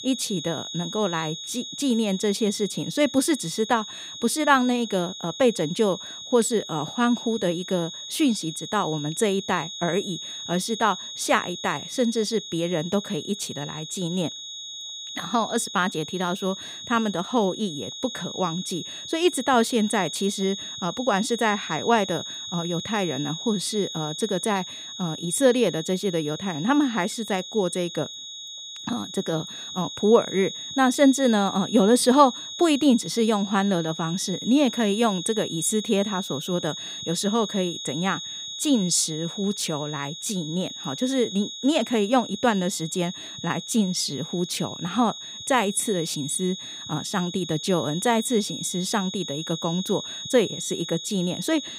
一起的能够来记纪,纪念这些事情。所以不是只是到不是。是让那个呃被拯救或是呃欢呼的一个讯息，直到我们这一代而已，而是到下一代，甚至是别人都可以一起的来纪念。然后二十八节提到说，他们的后裔也不可忘记。所以一直到现在，其实呃不管是在海外的呃犹太人呢，或者是呃这个在呃以色列的这些的犹太人，他们还是在过这个。啊、呃，这个呃普洱日，那甚至呢，呃，有的时候不一定只是用欢乐的方式，你也可以用这个以斯帖他所说的，有时候可以怎样？进食呼求来纪念，好，就是你，你也可以用一段的时间来进食呼求，然后再一次的醒思啊、呃，上帝的救恩，再一次醒思上帝的一个工作，这也是一个纪念。所以